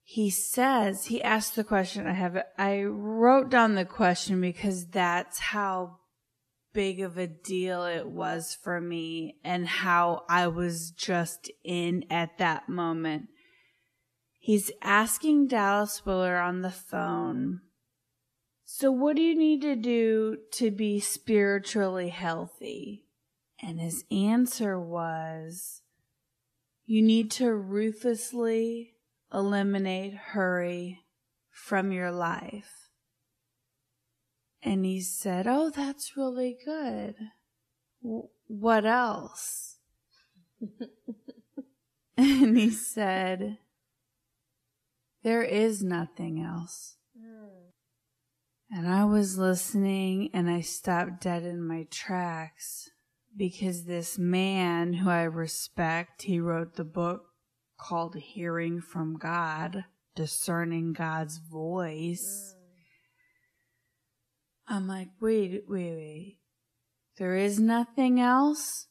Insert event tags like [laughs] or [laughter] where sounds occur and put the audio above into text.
he says he asked the question i have i wrote down the question because that's how Big of a deal it was for me, and how I was just in at that moment. He's asking Dallas Willer on the phone. So, what do you need to do to be spiritually healthy? And his answer was, "You need to ruthlessly eliminate hurry from your life." And he said, "Oh, that's really good. W- what else?" [laughs] and he said, "There is nothing else." No. And I was listening, and I stopped dead in my tracks because this man who i respect he wrote the book called hearing from god discerning god's voice yeah. i'm like wait wait wait there is nothing else